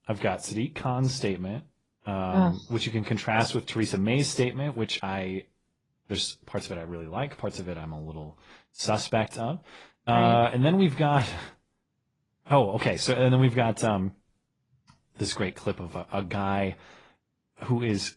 I've got Sadiq Khan's statement. Um, oh. which you can contrast with teresa may's statement which i there's parts of it i really like parts of it i'm a little suspect of right. uh, and then we've got oh okay so and then we've got um this great clip of a, a guy who is